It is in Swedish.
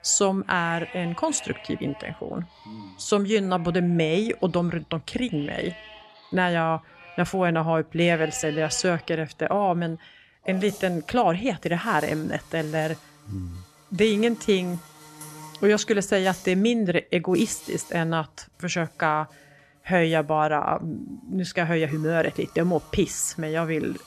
som är en konstruktiv intention, mm. som gynnar både mig och de runt omkring mig. När jag, när jag får en att ha upplevelse eller jag söker efter ah, men en liten klarhet i det här ämnet. Eller, mm. Det är ingenting, och jag skulle säga att det är mindre egoistiskt än att försöka höja bara, nu ska jag höja humöret lite, jag mår piss, men jag vill